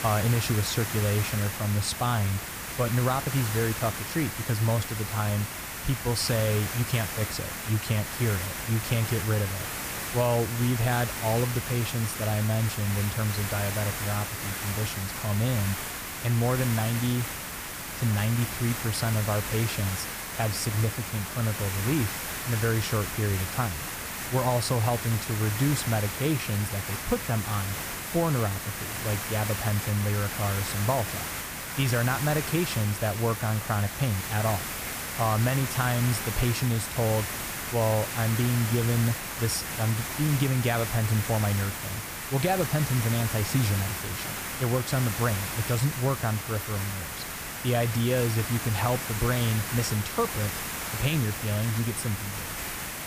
uh, an issue with circulation or from the spine. But neuropathy is very tough to treat because most of the time people say, you can't fix it, you can't cure it, you can't get rid of it well we've had all of the patients that i mentioned in terms of diabetic neuropathy conditions come in and more than 90 to 93% of our patients have significant clinical relief in a very short period of time we're also helping to reduce medications that they put them on for neuropathy like gabapentin lyrica or cymbalta these are not medications that work on chronic pain at all uh, many times the patient is told well i'm being given this, I'm being given gabapentin for my nerve pain. Well, gabapentin is an anti seizure medication. It works on the brain. It doesn't work on peripheral nerves. The idea is if you can help the brain misinterpret the pain you're feeling, you get symptom relief.